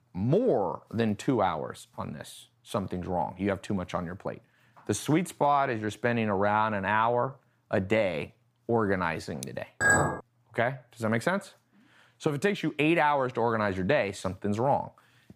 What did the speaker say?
more than two hours on this, something's wrong. You have too much on your plate. The sweet spot is you're spending around an hour a day organizing the day. Okay? Does that make sense? So if it takes you eight hours to organize your day, something's wrong.